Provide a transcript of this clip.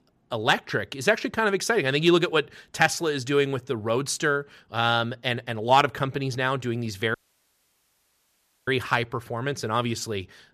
Electric is actually kind of exciting. I think you look at what Tesla is doing with the Roadster um, and, and a lot of companies now doing these very high performance. And obviously,